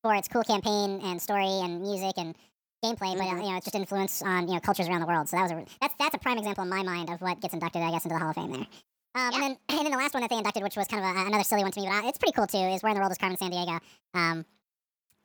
for its cool campaign and story and music and gameplay but uh, you know it's just influence on you know cultures around the world so that was a that's that's a prime example in my mind of what gets inducted i guess into the hall of fame there um, yeah. and then and then the last one that they inducted which was kind of a, a another silly one to me but I, it's pretty cool too is where in the world does carmen san diego um